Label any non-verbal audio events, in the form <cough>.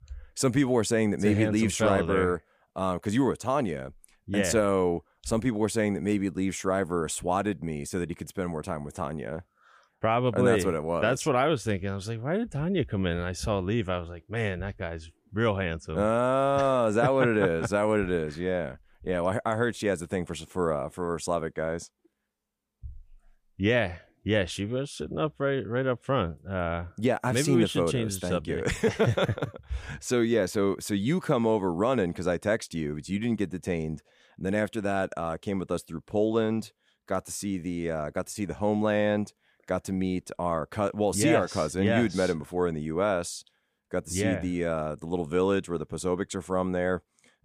Some people were saying that it's maybe Lee Schreiber, because you were with Tanya, yeah. and so some people were saying that maybe leave Shriver swatted me so that he could spend more time with Tanya. Probably. And that's what it was. That's what I was thinking. I was like, why did Tanya come in? And I saw leave. I was like, man, that guy's real handsome. Oh, is that what it is? <laughs> is that what it is? Yeah. Yeah. Well, I heard she has a thing for, for, uh, for Slavic guys. Yeah. Yeah. She was sitting up right, right up front. Uh, yeah. I've maybe seen we the should photos. The Thank subject. you. <laughs> <laughs> so, yeah. So, so you come over running cause I text you, but you didn't get detained. And then after that, uh, came with us through Poland, got to see the uh, got to see the homeland, got to meet our cu- well, see yes, our cousin. Yes. You'd met him before in the US, got to see yeah. the uh, the little village where the Posobics are from there.